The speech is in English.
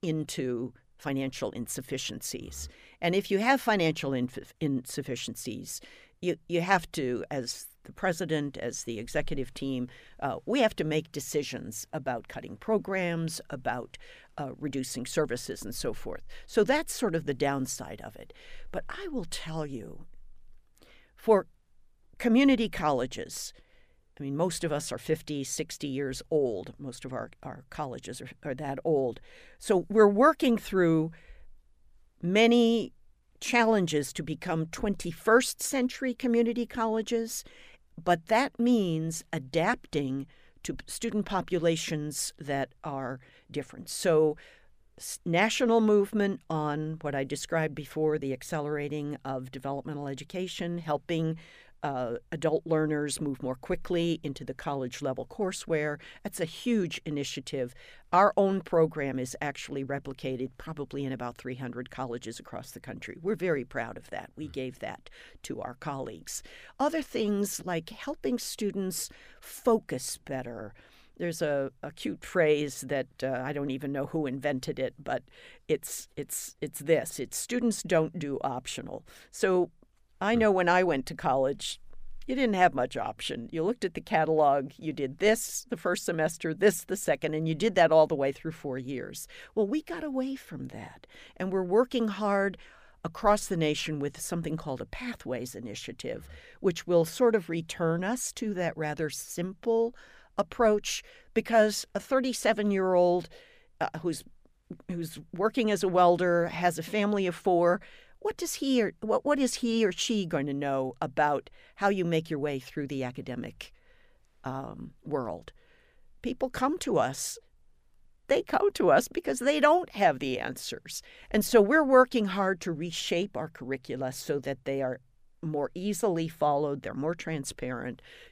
into financial insufficiencies. And if you have financial insuff- insufficiencies, you, you have to, as the president, as the executive team, uh, we have to make decisions about cutting programs, about uh, reducing services, and so forth. So that's sort of the downside of it. But I will tell you for community colleges i mean most of us are 50 60 years old most of our, our colleges are, are that old so we're working through many challenges to become 21st century community colleges but that means adapting to student populations that are different so National movement on what I described before the accelerating of developmental education, helping uh, adult learners move more quickly into the college level courseware. That's a huge initiative. Our own program is actually replicated probably in about 300 colleges across the country. We're very proud of that. We gave that to our colleagues. Other things like helping students focus better there's a, a cute phrase that uh, i don't even know who invented it, but it's, it's, it's this. it's students don't do optional. so i know when i went to college, you didn't have much option. you looked at the catalog, you did this the first semester, this the second, and you did that all the way through four years. well, we got away from that, and we're working hard across the nation with something called a pathways initiative, which will sort of return us to that rather simple, Approach because a 37-year-old uh, who's who's working as a welder has a family of four. What does he or, what, what is he or she going to know about how you make your way through the academic um, world? People come to us; they come to us because they don't have the answers, and so we're working hard to reshape our curricula so that they are. More easily followed, they're more transparent.